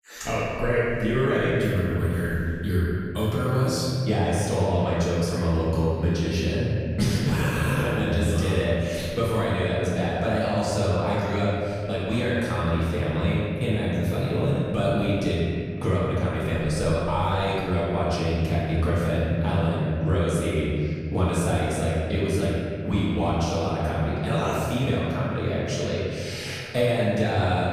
oh great you were ready do you remember what your your opener was yeah i stole all my jokes from a local magician Wow. and then just did it before i knew that was bad but i also i grew up like we are a comedy family and i'm the funny one but we did grow up in a comedy family so i grew up watching kathy griffin ellen rosie wanda sykes like it was like we watched a lot of comedy and a lot of female comedy actually and